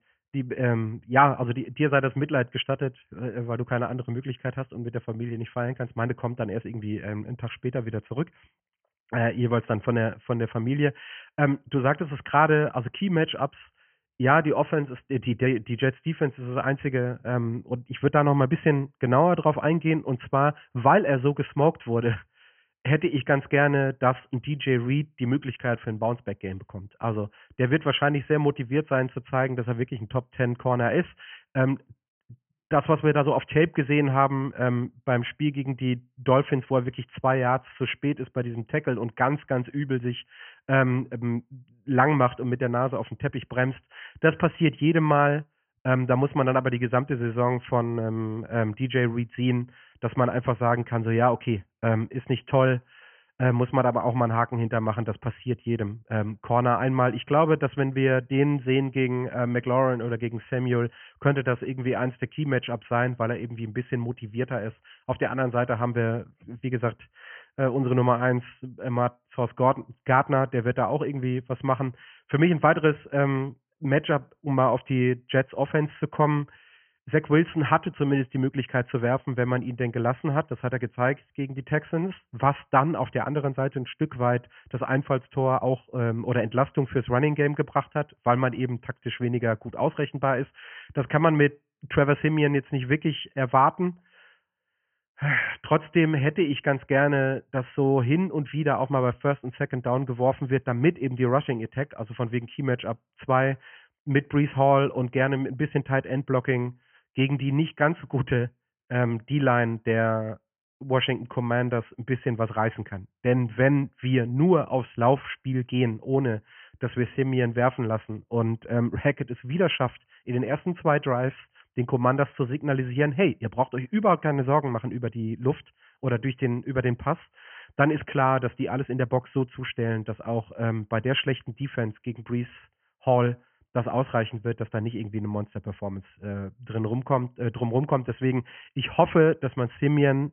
Die, ähm, ja, also die, dir sei das Mitleid gestattet, äh, weil du keine andere Möglichkeit hast und mit der Familie nicht feiern kannst. Meine kommt dann erst irgendwie ähm, einen Tag später wieder zurück. Äh, jeweils dann von der von der Familie. Ähm, du sagtest es gerade, also Key Matchups, ja, die Offense ist, die, die Jets Defense ist das einzige, ähm, und ich würde da noch mal ein bisschen genauer drauf eingehen, und zwar, weil er so gesmoked wurde. Hätte ich ganz gerne, dass ein DJ Reed die Möglichkeit für ein Bounceback-Game bekommt. Also, der wird wahrscheinlich sehr motiviert sein, zu zeigen, dass er wirklich ein top 10 corner ist. Ähm, das, was wir da so auf Tape gesehen haben, ähm, beim Spiel gegen die Dolphins, wo er wirklich zwei Yards zu spät ist bei diesem Tackle und ganz, ganz übel sich ähm, lang macht und mit der Nase auf den Teppich bremst, das passiert jedem Mal. Ähm, da muss man dann aber die gesamte Saison von ähm, DJ Reed sehen, dass man einfach sagen kann: So, ja, okay, ähm, ist nicht toll, äh, muss man aber auch mal einen Haken hintermachen, das passiert jedem. Ähm, Corner einmal. Ich glaube, dass wenn wir den sehen gegen äh, McLaren oder gegen Samuel, könnte das irgendwie eins der key up sein, weil er irgendwie ein bisschen motivierter ist. Auf der anderen Seite haben wir, wie gesagt, äh, unsere Nummer eins, äh, Matt Gordon Gardner, der wird da auch irgendwie was machen. Für mich ein weiteres. Ähm, Matchup, um mal auf die Jets Offense zu kommen. Zach Wilson hatte zumindest die Möglichkeit zu werfen, wenn man ihn denn gelassen hat. Das hat er gezeigt gegen die Texans, was dann auf der anderen Seite ein Stück weit das Einfallstor auch ähm, oder Entlastung fürs Running Game gebracht hat, weil man eben taktisch weniger gut ausrechenbar ist. Das kann man mit Travis Simeon jetzt nicht wirklich erwarten. Trotzdem hätte ich ganz gerne, dass so hin und wieder auch mal bei First und Second Down geworfen wird, damit eben die Rushing Attack, also von wegen Key Matchup 2 mit Breeze Hall und gerne mit ein bisschen tight end blocking gegen die nicht ganz so gute ähm, D-Line der... Washington Commanders ein bisschen was reißen kann. Denn wenn wir nur aufs Laufspiel gehen, ohne dass wir Simeon werfen lassen und ähm, Hackett es wieder schafft, in den ersten zwei Drives den Commanders zu signalisieren, hey, ihr braucht euch überhaupt keine Sorgen machen über die Luft oder durch den, über den Pass, dann ist klar, dass die alles in der Box so zustellen, dass auch ähm, bei der schlechten Defense gegen Breeze Hall das ausreichen wird, dass da nicht irgendwie eine Monster-Performance äh, drin rumkommt. Äh, kommt. Deswegen, ich hoffe, dass man Simeon,